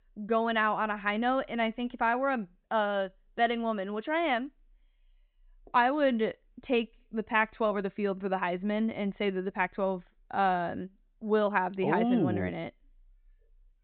going out on a high note. And I think if I were a, a betting woman, which I am, I would take the Pac-12 or the field for the Heisman and say that the Pac-12 um, will have the oh. Heisman winner in it.